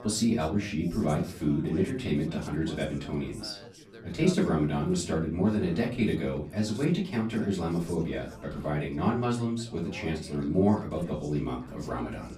see Al Rashid provide food and entertainment to hundreds of Edmontonians. A Taste of Ramadan was started more than a decade ago as a way to counter Islamophobia by providing non Muslims with a chance to learn more about the holy month of Ramadan.